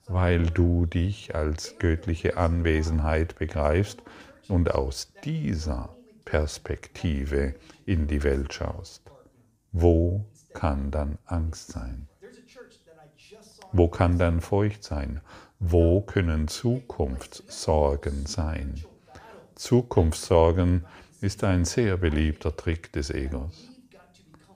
weil du dich als göttliche Anwesenheit begreifst und aus dieser Perspektive in die Welt schaust. Wo kann dann Angst sein? Wo kann dann feucht sein? Wo können Zukunftssorgen sein? Zukunftssorgen ist ein sehr beliebter Trick des Egos.